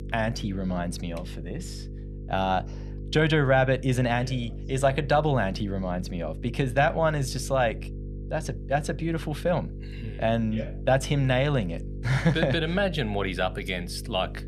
anti reminds me of for this. Uh, Jojo Rabbit is an anti yes. is like a double anti reminds me of because that one is just like. That's a that's a beautiful film, and yeah. that's him nailing it. but, but imagine what he's up against, like